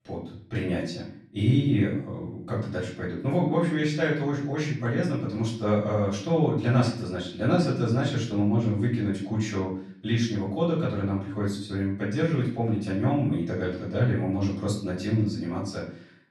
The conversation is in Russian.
под принятие и как-то дальше пойдут. Ну, в общем, я считаю, это очень, очень полезно, потому что что для нас это значит? Для нас это значит, что мы можем выкинуть кучу лишнего кода, который нам приходится все время поддерживать, помнить о нем и так далее, и так далее. Мы можем просто нативно заниматься